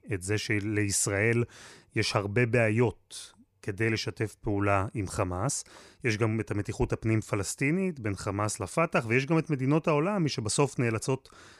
את זה שלישראל יש הרבה בעיות כדי לשתף פעולה עם חמאס, יש גם את המתיחות הפנים-פלסטינית בין חמאס לפת"ח, ויש גם את מדינות העולם, מי שבסוף נאלצות